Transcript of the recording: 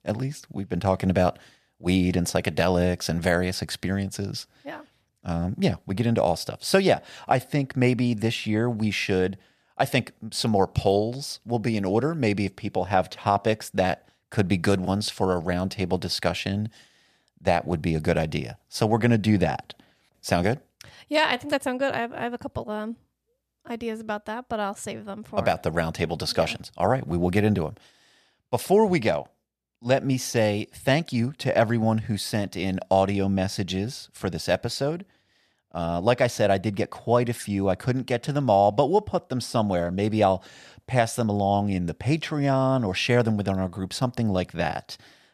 At least we've been talking about weed and psychedelics and various experiences. Yeah, um, yeah, we get into all stuff. So yeah, I think maybe this year we should i think some more polls will be in order maybe if people have topics that could be good ones for a roundtable discussion that would be a good idea so we're going to do that sound good yeah i think that sounds good I have, I have a couple um, ideas about that but i'll save them for about the roundtable discussions yeah. all right we will get into them before we go let me say thank you to everyone who sent in audio messages for this episode uh, like I said, I did get quite a few. I couldn't get to them all, but we'll put them somewhere. Maybe I'll pass them along in the Patreon or share them within our group. Something like that.